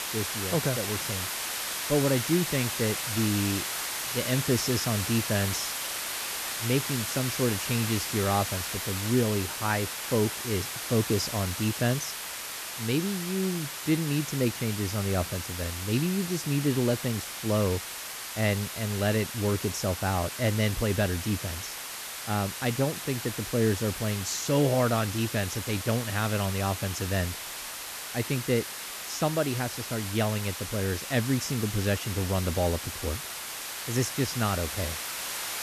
this risk okay. that we're seeing but what i do think that the the emphasis on defense making some sort of changes to your offense but the really high folk is focus on defense Maybe you didn't need to make changes on the offensive end. Maybe you just needed to let things flow, and and let it work itself out, and then play better defense. Um, I don't think that the players are playing so hard on defense that they don't have it on the offensive end. I think that somebody has to start yelling at the players every single possession to run the ball up the court, because it's just not okay.